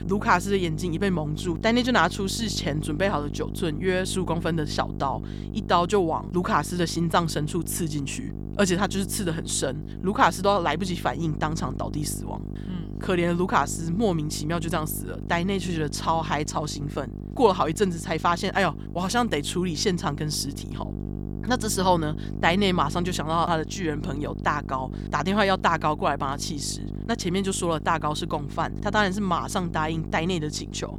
卢卡斯的眼睛已被蒙住，呆内就拿出事前准备好的九寸约十五公分的小刀，一刀就往卢卡斯的心脏深处刺进去。而且他就是刺得很深，卢卡斯都来不及反应，当场倒地死亡。嗯，可怜的卢卡斯莫名其妙就这样死了，呆内却觉得超嗨、超兴奋。过了好一阵子，才发现，哎呦，我好像得处理现场跟尸体吼。那这时候呢，呆内马上就想到他的巨人朋友大高，打电话要大高过来帮他气尸。那前面就说了，大高是共犯，他当然是马上答应呆内的请求